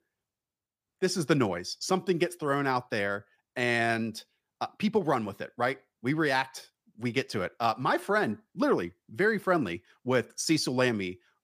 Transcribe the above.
This is the noise. Something gets thrown out there and uh, people run with it, right? We react, we get to it. Uh, my friend, literally very friendly with Cecil Lammy,